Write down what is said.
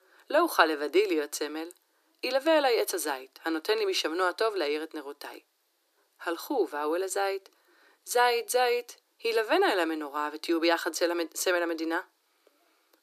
לא אוכל לבדי להיות סמל. ילווה אלי עץ הזית, הנותן לי משמנו הטוב להעיר את נרותי. הלכו ובאו אל הזית. זית, זית, ילווינה אל המנורה, ותהיו ביחד סמל המדינה.